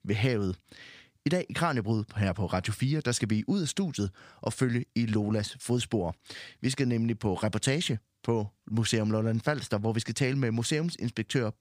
ved havet. I dag i Kranjebryd her på Radio 4, der skal vi ud af studiet og følge i Lolas fodspor. Vi skal nemlig på reportage på Museum Lolland Falster, hvor vi skal tale med museumsinspektør